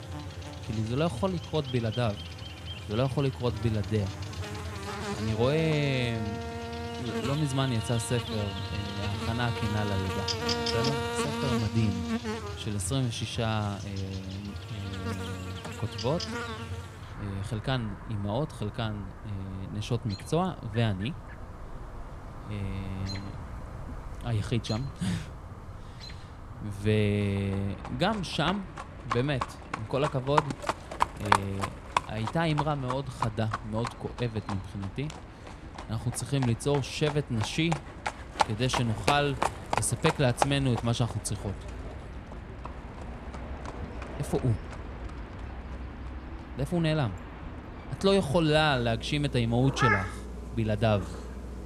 כאילו, זה לא יכול לקרות בלעדיו, זה לא יכול לקרות בלעדיה. אני רואה... לא מזמן יצא ספר, ההכנה הכנה ללידה, בסדר? ספר מדהים של 26 אה, אה, כותבות, חלקן אימהות, חלקן אה, נשות מקצוע, ואני, אה, היחיד שם. וגם שם... באמת, עם כל הכבוד, אה, הייתה אמרה מאוד חדה, מאוד כואבת מבחינתי. אנחנו צריכים ליצור שבט נשי כדי שנוכל לספק לעצמנו את מה שאנחנו צריכות. איפה הוא? לאיפה הוא נעלם? את לא יכולה להגשים את האימהות שלך בלעדיו.